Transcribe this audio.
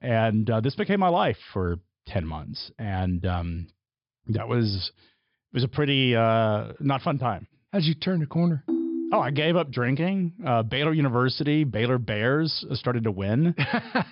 and uh, this became my life for 10 months. And, um, that was, it was a pretty, uh, not fun time. How'd you turn the corner? Oh, I gave up drinking, uh, Baylor university, Baylor bears started to win,